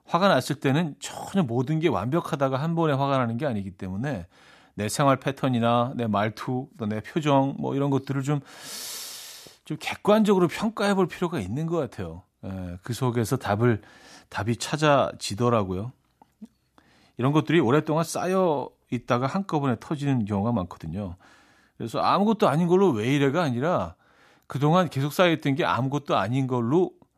화가 났을 때는 전혀 모든 게 완벽하다가 한 번에 화가 나는 게 아니기 때문에 내 생활 패턴이나 내 말투, 또내 표정, 뭐, 이런 것들을 좀, 좀 객관적으로 평가해 볼 필요가 있는 것 같아요. 예, 그 속에서 답을, 답이 찾아지더라고요. 이런 것들이 오랫동안 쌓여 있다가 한꺼번에 터지는 경우가 많거든요. 그래서 아무것도 아닌 걸로 왜 이래가 아니라 그 동안 계속 쌓여 있던 게 아무것도 아닌 걸로